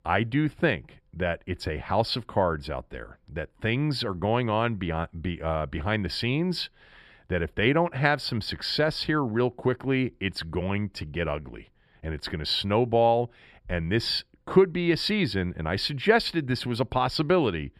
i do think that it's a house of cards out there that things are going on beyond, be, uh, behind the scenes that if they don't have some success here real quickly it's going to get ugly and it's going to snowball and this could be a season and i suggested this was a possibility